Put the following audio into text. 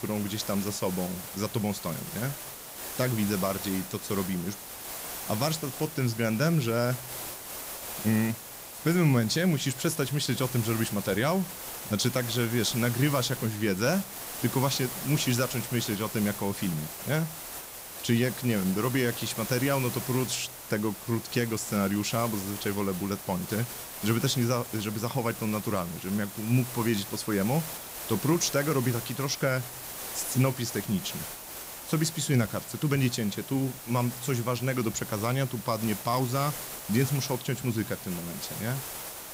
gdzieś tam za sobą, za tobą stoją. nie? Tak widzę bardziej to, co robimy już. A warsztat pod tym względem, że w pewnym momencie musisz przestać myśleć o tym, że robisz materiał. Znaczy, tak, że wiesz, nagrywasz jakąś wiedzę, tylko właśnie musisz zacząć myśleć o tym jako o filmie. nie? Czy jak, nie wiem, robię jakiś materiał, no to prócz tego krótkiego scenariusza, bo zazwyczaj wolę bullet pointy, żeby też nie za- żeby zachować tą naturalność, żebym jak mógł powiedzieć po swojemu, to prócz tego robi taki troszkę scenopis techniczny. Sobie spisuję na kartce, tu będzie cięcie, tu mam coś ważnego do przekazania, tu padnie pauza, więc muszę odciąć muzykę w tym momencie, nie?